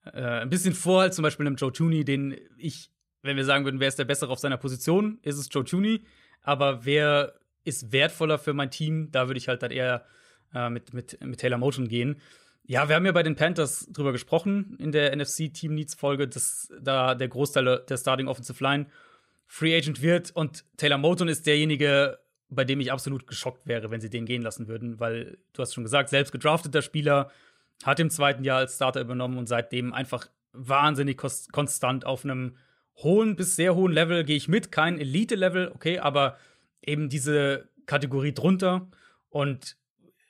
äh, ein bisschen Vorhalt, zum Beispiel einem Joe Tooney, den ich, wenn wir sagen würden, wer ist der Bessere auf seiner Position, ist es Joe Tooney. Aber wer ist wertvoller für mein Team, da würde ich halt dann eher, äh, mit, mit, mit Taylor Motion gehen. Ja, wir haben ja bei den Panthers drüber gesprochen in der NFC-Team-Needs-Folge, dass da der Großteil der Starting Offensive Line Free Agent wird. Und Taylor Moton ist derjenige, bei dem ich absolut geschockt wäre, wenn sie den gehen lassen würden. Weil du hast schon gesagt, selbst gedrafteter Spieler hat im zweiten Jahr als Starter übernommen und seitdem einfach wahnsinnig kost- konstant auf einem hohen bis sehr hohen Level gehe ich mit, kein Elite-Level, okay, aber eben diese Kategorie drunter und